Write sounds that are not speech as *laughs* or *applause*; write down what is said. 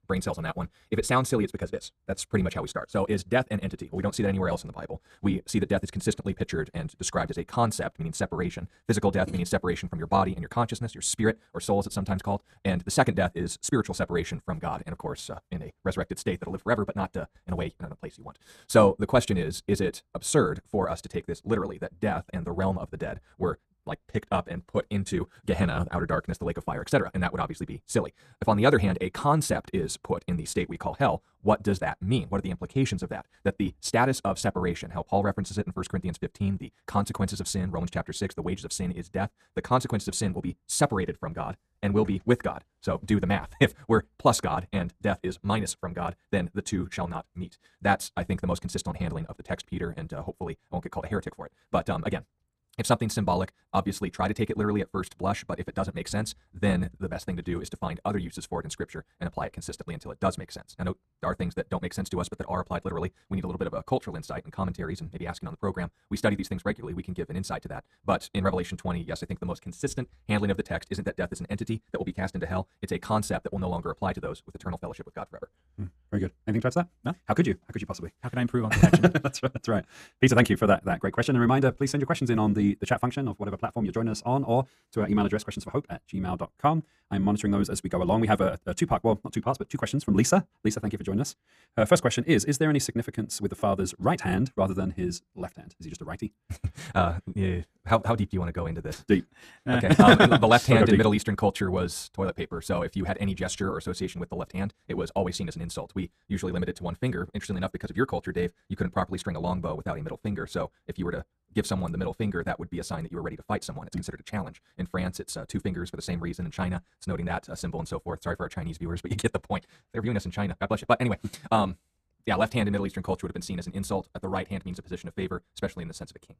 Brain cells on that one. If it sounds silly, it's because it is. That's pretty much how we start. So, is death an entity? Well, we don't see that anywhere else in the Bible. We see that death is consistently pictured and described as a concept, meaning separation. Physical death, meaning separation from your body and your consciousness, your spirit or soul, as it's sometimes called. And the second death is spiritual separation from God. And of course, uh, in a resurrected state that'll live forever, but not. Uh, in a way in a place you want. So the question is is it absurd for us to take this literally that death and the realm of the dead were like picked up and put into Gehenna, the outer darkness, the lake of fire, etc. and that would obviously be silly. If on the other hand a concept is put in the state we call hell, what does that mean? What are the implications of that? That the status of separation, how Paul references it in 1 Corinthians 15, the consequences of sin, Romans chapter 6, the wages of sin is death. The consequences of sin will be separated from God and will be with God. So do the math. If we're plus God and death is minus from God, then the two shall not meet. That's, I think, the most consistent handling of the text, Peter, and uh, hopefully I won't get called a heretic for it. But um, again, if something's symbolic, obviously try to take it literally at first blush. But if it doesn't make sense, then the best thing to do is to find other uses for it in scripture and apply it consistently until it does make sense. Now, note, there are things that don't make sense to us but that are applied literally. We need a little bit of a cultural insight and commentaries and maybe asking on the program. We study these things regularly, we can give an insight to that but in revelation 20 yes i think the most consistent handling of the text isn't that death is an entity that will be cast into hell it's a concept that will no longer apply to those with eternal fellowship with god forever mm. very good anything to add to that no how could you how could you possibly how can i improve on connection? *laughs* that's, right, that's right peter thank you for that that great question and a reminder please send your questions in on the the chat function of whatever platform you're joining us on or to our email address questions for hope at gmail.com i'm monitoring those as we go along we have a, a two-part well not two parts but two questions from lisa lisa thank you for joining us uh, first question is is there any significance with the father's right hand rather than his left hand is he just a righty *laughs* uh yeah how, how deep do you want to go into this deep *laughs* okay um, in the, the left hand so in middle eastern culture was toilet paper so if you had any gesture or association with the left hand it was always seen as an insult we usually limit it to one finger interestingly enough because of your culture dave you couldn't properly string a long bow without a middle finger so if you were to give someone the middle finger that would be a sign that you were ready to fight someone it's mm. considered a challenge in france it's uh, two fingers for the same reason in china Noting that uh, symbol and so forth. Sorry for our Chinese viewers, but you get the point. They're viewing us in China. God bless you. But anyway, um, yeah, left hand in Middle Eastern culture would have been seen as an insult. At the right hand means a position of favor, especially in the sense of a king.